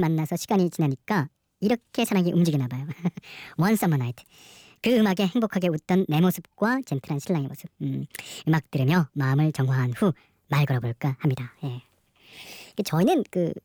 만나서 시간이 지나니까 이렇게 사랑이 움직이나 봐요. 원썸어나잇. 그 음악에 행복하게 웃던 내 모습 젠틀한 신랑의 모습 음, 음악 들으며 마음을 정화한 후말 걸어볼까 합니다. 예. 저희는 그 저희는